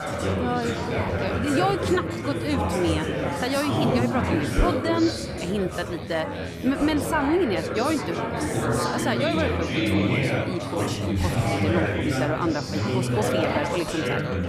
Jag är sjuk. Jag, jag har ju knappt gått ut med... Så här, jag, har ju hin- jag har ju pratat om det i podden. jag har hintat lite, har m- Men sanningen är att jag har, inte, så här, jag har ju varit sjuk i två år i covid och postcovid, långcovid och andra skit och, och feber. och liksom så